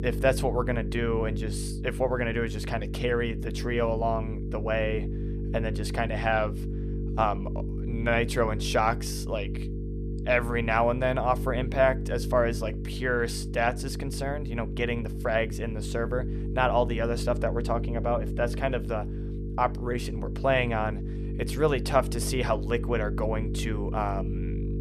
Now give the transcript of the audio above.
if that's what we're gonna do and just if what we're gonna do is just kind of carry the trio along the way and then just kind of have um nitro and shocks like Every now and then, offer impact as far as like pure stats is concerned. You know, getting the frags in the server, not all the other stuff that we're talking about. If that's kind of the operation we're playing on, it's really tough to see how Liquid are going to, um,